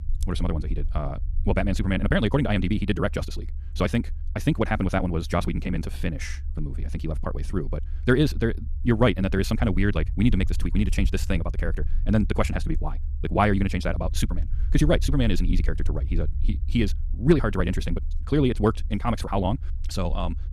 what are some other ones that he did? Uh, well, Batman, Superman, and apparently, according to IMDb, he did direct Justice League. So I think I think what happened with that one was Joss Whedon came in to finish the movie. I think he left partway through, but there is there you're right in that there is some kind of weird like we need to make this tweak, we need to change this thing about the character, and then the question has to be why. Like, why are you going to change that about Superman? Because you're right; Superman is an easy character to write. He's a he he is really hard to write interesting, but clearly it's worked in comics for how long. So, um,